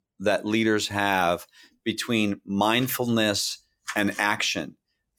that leaders have between mindfulness and action.